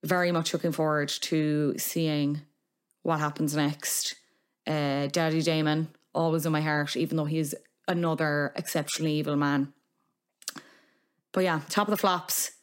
very much looking forward to seeing what happens next, uh, Daddy Damon always in my heart even though he's another exceptionally evil man but yeah top of the flops